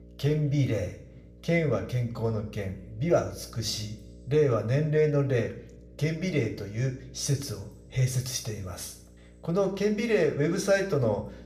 、検美霊。検は健康の検、美は美しい。霊は年齢の霊、検美霊という施設を併設しています。この顕微霊ウェブサイトの